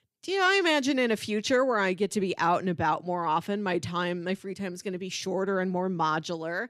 do you know, I imagine in a future where I get to be out and about more often my time my free time is gonna be shorter and more modular.